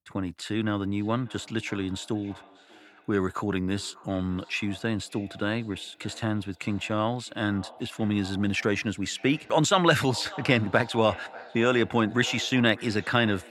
Now, the new one just literally installed. We're recording this on Tuesday, installed today. We're kissed hands with King Charles and is forming his administration as we speak. On some levels, again, back to our. The earlier point, Rishi Sunak is a kind of